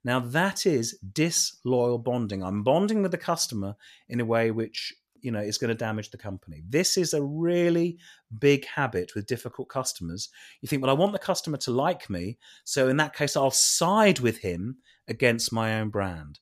Now that is disloyal bonding. I'm bonding with the customer in a way which, you know, is going to damage the company. This is a really big habit with difficult customers. You think well I want the customer to like me, so in that case I'll side with him against my own brand.